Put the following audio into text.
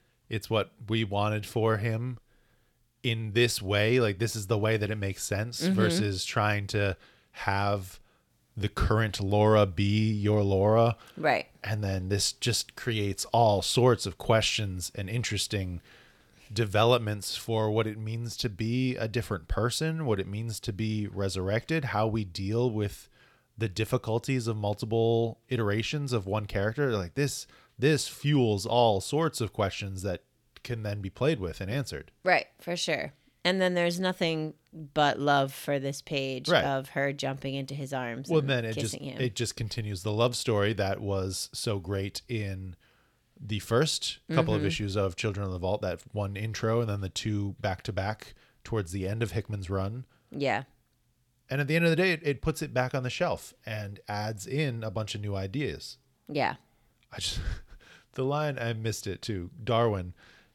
It's what we wanted for him in this way. Like this is the way that it makes sense mm-hmm. versus trying to have the current Laura be your Laura, right? And then this just creates all sorts of questions and interesting developments for what it means to be a different person what it means to be resurrected how we deal with the difficulties of multiple iterations of one character like this this fuels all sorts of questions that can then be played with and answered right for sure and then there's nothing but love for this page right. of her jumping into his arms well and then it kissing just him. it just continues the love story that was so great in the first couple mm-hmm. of issues of children of the vault that one intro and then the two back to back towards the end of hickman's run yeah and at the end of the day it, it puts it back on the shelf and adds in a bunch of new ideas yeah i just the line i missed it too darwin